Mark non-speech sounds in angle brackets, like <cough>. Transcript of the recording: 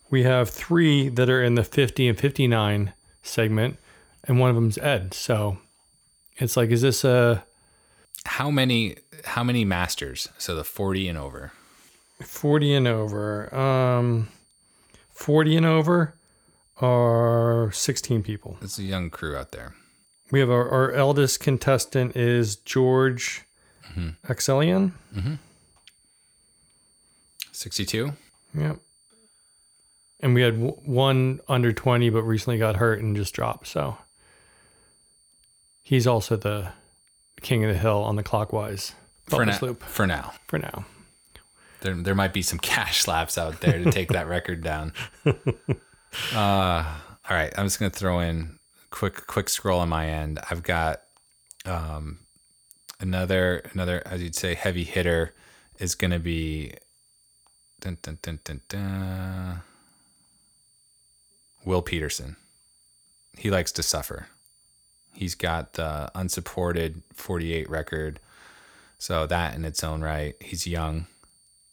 we have three that are in the fifty and fifty nine segment, and one of them's Ed. So it's like is this a how many how many masters? So the forty and over. 40 and over. Um, 40 and over are 16 people. It's a young crew out there. We have our, our eldest contestant is George mm-hmm. Axelian. Mm-hmm. 62. Yep. And we had w- one under 20, but recently got hurt and just dropped. So he's also the king of the hill on the clockwise for this na- loop For now. For now. There, there might be some cash slaps out there to take <laughs> that record down. Uh, all right, I'm just gonna throw in a quick quick scroll on my end. I've got um, another another as you'd say heavy hitter is gonna be dun, dun, dun, dun, dun, dun, Will Peterson. He likes to suffer. He's got the unsupported 48 record, so that in its own right, he's young.